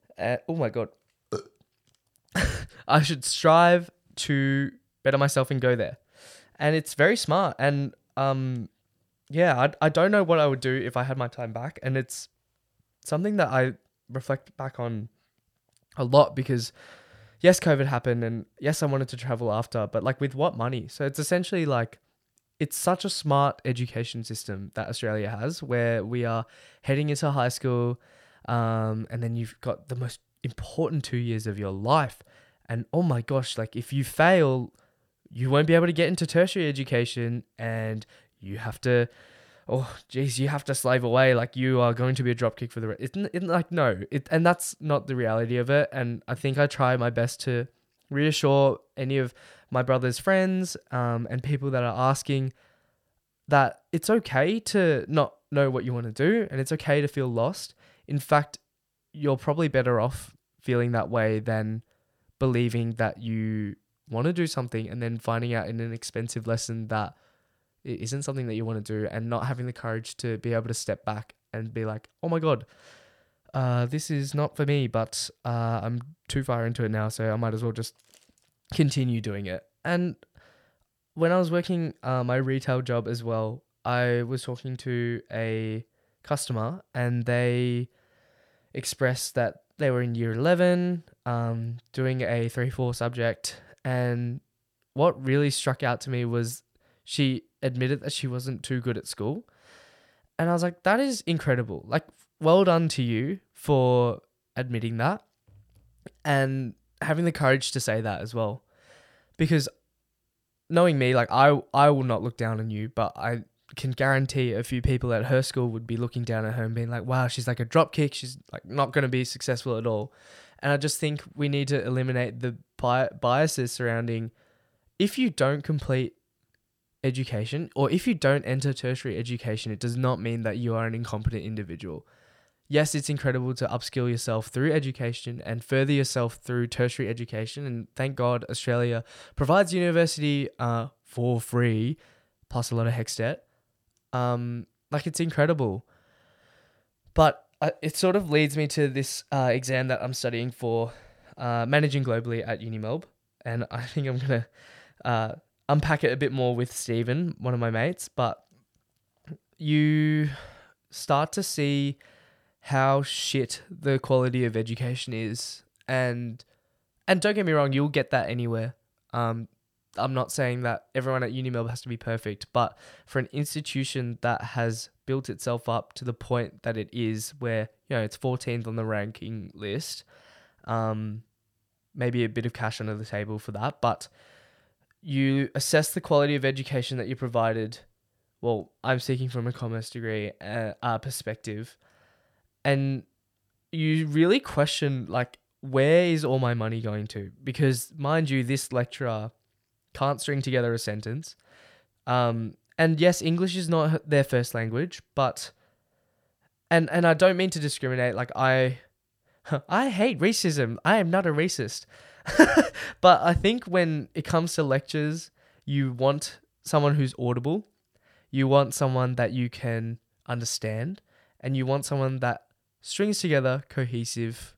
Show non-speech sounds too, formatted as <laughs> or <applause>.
Oh my god, <laughs> I should strive to better myself and go there. And it's very smart. And um, yeah, I, I don't know what I would do if I had my time back. And it's something that I reflect back on a lot because. Yes, COVID happened, and yes, I wanted to travel after, but like with what money? So it's essentially like it's such a smart education system that Australia has where we are heading into high school, um, and then you've got the most important two years of your life. And oh my gosh, like if you fail, you won't be able to get into tertiary education, and you have to. Oh geez, you have to slave away. Like you are going to be a dropkick for the rest. It's, n- it's like, no, it and that's not the reality of it. And I think I try my best to reassure any of my brother's friends um and people that are asking that it's okay to not know what you want to do and it's okay to feel lost. In fact, you're probably better off feeling that way than believing that you want to do something and then finding out in an expensive lesson that it isn't something that you want to do and not having the courage to be able to step back and be like oh my god uh, this is not for me but uh, i'm too far into it now so i might as well just continue doing it and when i was working uh, my retail job as well i was talking to a customer and they expressed that they were in year 11 um, doing a 3-4 subject and what really struck out to me was she admitted that she wasn't too good at school. And I was like, that is incredible. Like, well done to you for admitting that and having the courage to say that as well. Because knowing me, like, I, I will not look down on you, but I can guarantee a few people at her school would be looking down at her and being like, wow, she's like a dropkick. She's like not going to be successful at all. And I just think we need to eliminate the biases surrounding if you don't complete. Education, or if you don't enter tertiary education, it does not mean that you are an incompetent individual. Yes, it's incredible to upskill yourself through education and further yourself through tertiary education. And thank God, Australia provides university uh, for free, plus a lot of hex debt. Um, like, it's incredible. But I, it sort of leads me to this uh, exam that I'm studying for, uh, managing globally at Unimelb. And I think I'm going to. Uh, Unpack it a bit more with Stephen, one of my mates, but you start to see how shit the quality of education is, and and don't get me wrong, you'll get that anywhere. Um, I'm not saying that everyone at UniMelb has to be perfect, but for an institution that has built itself up to the point that it is where you know it's fourteenth on the ranking list, um, maybe a bit of cash under the table for that, but you assess the quality of education that you provided well i'm seeking from a commerce degree uh, uh, perspective and you really question like where is all my money going to because mind you this lecturer can't string together a sentence um, and yes english is not their first language but and and i don't mean to discriminate like i I hate racism. I am not a racist. <laughs> but I think when it comes to lectures, you want someone who's audible, you want someone that you can understand, and you want someone that strings together cohesive